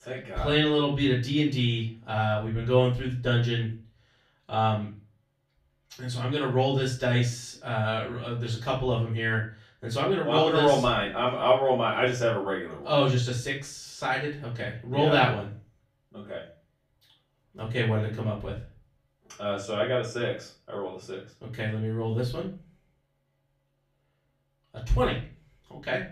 God! Playing a little bit of D anD D. We've been going through the dungeon, um, and so I'm gonna roll this dice. Uh, uh, there's a couple of them here. And so I'm gonna well, roll. I'm gonna this. roll mine. I'm, I'll roll mine. I just have a regular one. Oh, just a six-sided. Okay, roll yeah. that one. Okay. Okay. What did it come up with? Uh, so I got a six. I rolled a six. Okay, let me roll this one. A twenty. Okay.